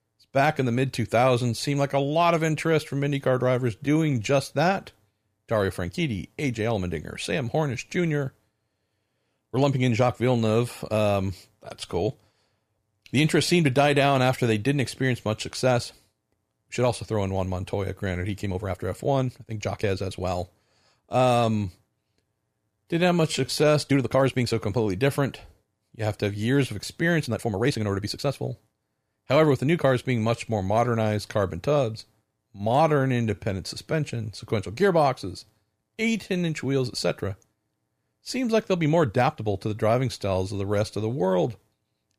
It's back in the mid 2000s. Seemed like a lot of interest from IndyCar drivers doing just that. Dario Franchitti, AJ Allmendinger, Sam Hornish Jr., we're lumping in Jacques Villeneuve. Um, that's cool. The interest seemed to die down after they didn't experience much success. We should also throw in Juan Montoya. Granted, he came over after F1. I think Jacques has as well. Um, didn't have much success due to the cars being so completely different. You have to have years of experience in that form of racing in order to be successful. However, with the new cars being much more modernized carbon tubs, modern independent suspension, sequential gearboxes, 18 inch wheels, etc. Seems like they'll be more adaptable to the driving styles of the rest of the world.